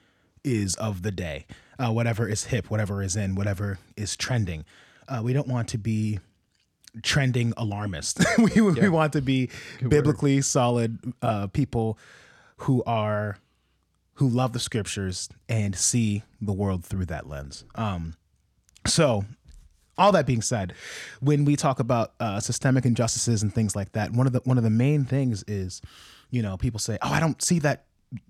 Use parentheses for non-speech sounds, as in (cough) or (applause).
is of the day. Uh, whatever is hip, whatever is in, whatever is trending, uh, we don't want to be trending alarmists. (laughs) we, yeah. we want to be Good biblically word. solid uh, people who are who love the scriptures and see the world through that lens. Um, so, all that being said, when we talk about uh, systemic injustices and things like that, one of the one of the main things is, you know, people say, "Oh, I don't see that."